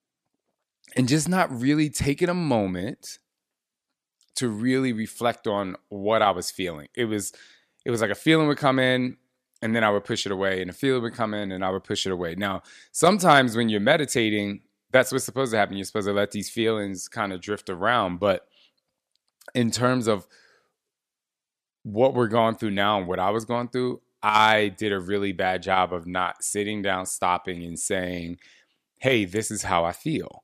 and just not really taking a moment to really reflect on what I was feeling. It was it was like a feeling would come in and then I would push it away and a feeling would come in and I would push it away. Now, sometimes when you're meditating, that's what's supposed to happen. You're supposed to let these feelings kind of drift around, but in terms of what we're going through now and what I was going through, I did a really bad job of not sitting down, stopping and saying, "Hey, this is how I feel."